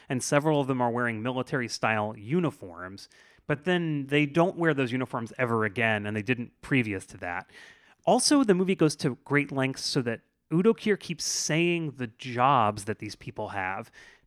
and several of them are wearing military style uniforms but then they don't wear those uniforms ever again and they didn't previous to that also the movie goes to great lengths so that Udo Kier keeps saying the jobs that these people have,